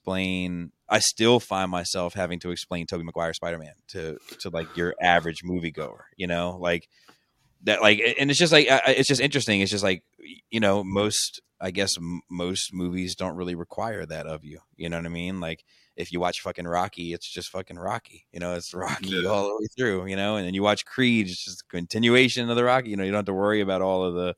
I still find myself having to explain Toby Maguire Spider Man to to like your average moviegoer, you know, like that. Like, and it's just like it's just interesting. It's just like you know, most I guess m- most movies don't really require that of you. You know what I mean? Like if you watch fucking rocky it's just fucking rocky you know it's rocky yeah. all the way through you know and then you watch creed it's just a continuation of the rocky you know you don't have to worry about all of the